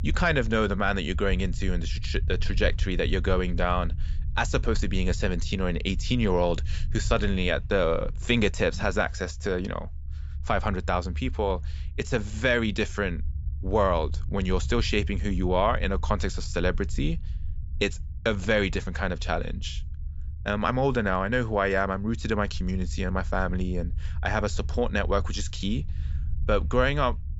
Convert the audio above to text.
you kind of know the man that you're going into and the, tra- the trajectory that you're going down as opposed to being a 17 or an 18 year old who suddenly at the fingertips has access to you know 500000 people it's a very different world when you're still shaping who you are in a context of celebrity it's a very different kind of challenge um, I'm older now. I know who I am. I'm rooted in my community and my family, and I have a support network, which is key. But growing up